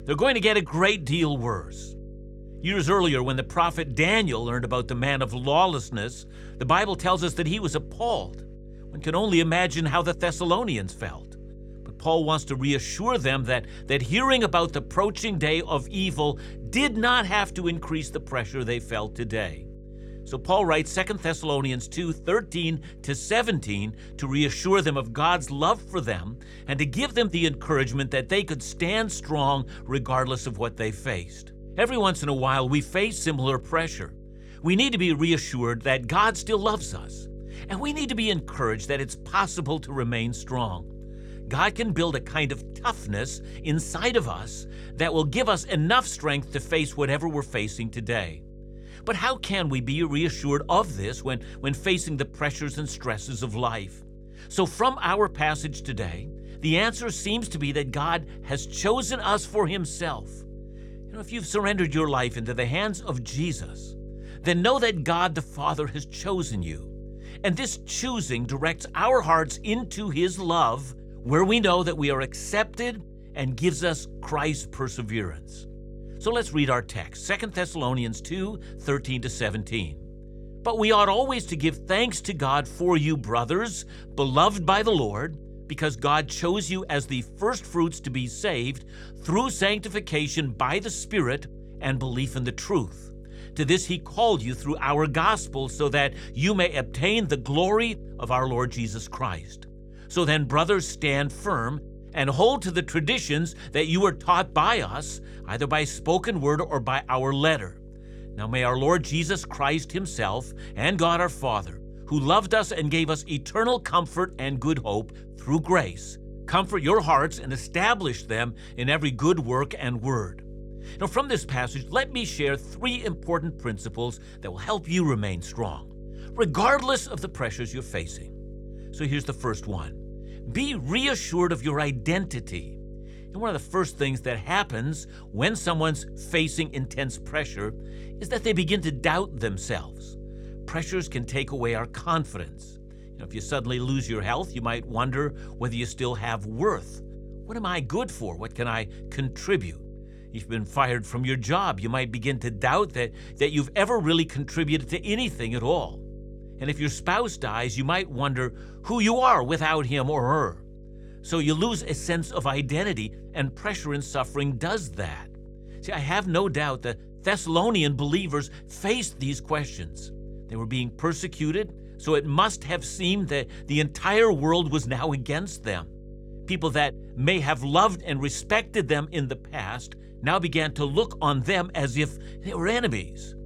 they're going to get a great deal worse. Years earlier, when the prophet Daniel learned about the man of lawlessness, the Bible tells us that he was appalled. One can only imagine how the Thessalonians felt. But Paul wants to reassure them that, that hearing about the approaching day of evil did not have to increase the pressure they felt today. So Paul writes 2 Thessalonians 2 13 to 17 to reassure them of God's love for them and to give them the encouragement that they could stand strong regardless of what they faced. Every once in a while, we face similar pressure. We need to be reassured that God still loves us and we need to be encouraged that it's possible to remain strong god can build a kind of toughness inside of us that will give us enough strength to face whatever we're facing today but how can we be reassured of this when, when facing the pressures and stresses of life so from our passage today the answer seems to be that god has chosen us for himself you know if you've surrendered your life into the hands of jesus then know that god the father has chosen you and this choosing directs our hearts into His love, where we know that we are accepted and gives us Christ's perseverance. So let's read our text 2 Thessalonians 2 13 to 17. But we ought always to give thanks to God for you, brothers, beloved by the Lord, because God chose you as the first fruits to be saved through sanctification by the Spirit and belief in the truth. To this he called you through our gospel, so that you may obtain the glory of our Lord Jesus Christ. So then, brothers, stand firm and hold to the traditions that you were taught by us, either by spoken word or by our letter. Now may our Lord Jesus Christ himself and God our Father, who loved us and gave us eternal comfort and good hope through grace, comfort your hearts and establish them in every good work and word now from this passage let me share three important principles that will help you remain strong regardless of the pressures you're facing so here's the first one be reassured of your identity and one of the first things that happens when someone's facing intense pressure is that they begin to doubt themselves pressures can take away our confidence you know, if you suddenly lose your health you might wonder whether you still have worth what am i good for what can i contribute You've been fired from your job. You might begin to doubt that, that you've ever really contributed to anything at all. And if your spouse dies, you might wonder who you are without him or her. So you lose a sense of identity, and pressure and suffering does that. See, I have no doubt that Thessalonian believers faced these questions. They were being persecuted, so it must have seemed that the entire world was now against them people that may have loved and respected them in the past now began to look on them as if they were enemies